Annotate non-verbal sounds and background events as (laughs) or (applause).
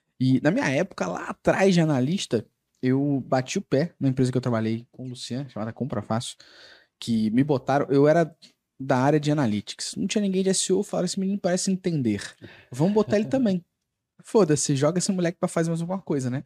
E na minha época, lá atrás de analista, eu bati o pé na empresa que eu trabalhei com o Luciano, chamada Compra Fácil, que me botaram, eu era da área de analytics. não tinha ninguém de SEO, falaram assim esse menino parece entender, vamos botar ele também. (laughs) Foda-se, joga esse moleque para fazer mais alguma coisa, né?